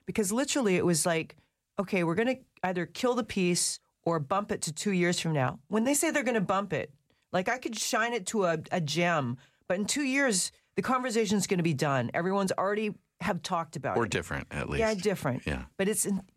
because literally it was like, okay, we're going to either kill the piece or bump it to two years from now. When they say they're going to bump it, like I could shine it to a, a gem, but in two years, the conversation's gonna be done. Everyone's already have talked about or it. Or different, at least. Yeah, different. Yeah. But it's in-